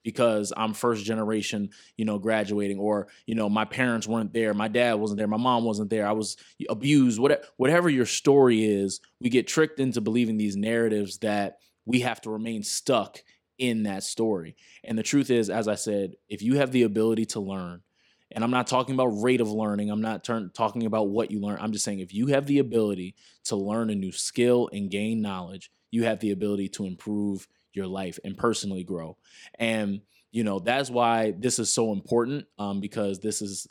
because i'm first generation you know graduating or you know my parents weren't there my dad wasn't there my mom wasn't there i was abused whatever your story is we get tricked into believing these narratives that we have to remain stuck in that story and the truth is as i said if you have the ability to learn and I'm not talking about rate of learning. I'm not turn, talking about what you learn. I'm just saying if you have the ability to learn a new skill and gain knowledge, you have the ability to improve your life and personally grow. And you know that's why this is so important um, because this is